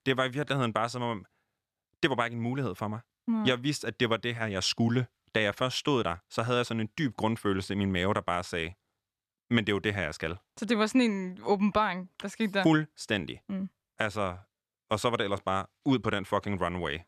det var i virkeligheden bare som om. Det var bare ikke en mulighed for mig. Mm. Jeg vidste at det var det her jeg skulle da jeg først stod der, så havde jeg sådan en dyb grundfølelse i min mave, der bare sagde, men det er jo det her, jeg skal. Så det var sådan en åbenbaring, der skete der? Fuldstændig. Mm. Altså, og så var det ellers bare ud på den fucking runway